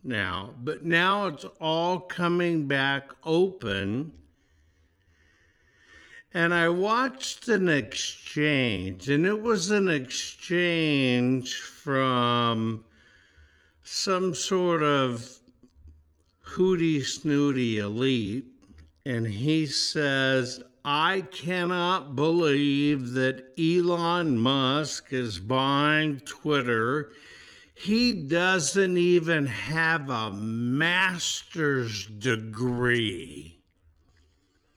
now. But now it's all coming back open. And I watched an exchange, and it was an exchange from some sort of hooty snooty elite. And he says, I cannot believe that Elon Musk is buying Twitter. He doesn't even have a master's degree.